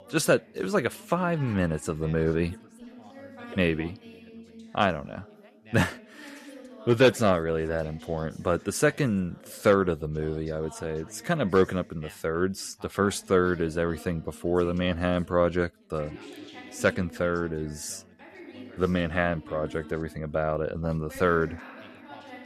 just that it was like a five minutes of the movie maybe i don't know But that's not really that important. But the second third of the movie, I would say, it's kind of broken up into thirds. The first third is everything before the Manhattan Project. The second third is the Manhattan Project, everything about it. And then the third